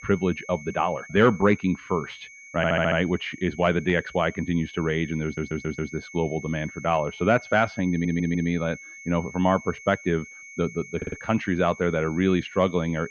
privilege of the dollar, they're breaking first. Which is why the DXY continues to rage, and there's this global demand for dollars. So that's fascinating to me. That you know, from our perspective, the the the countries out there that are really struggling are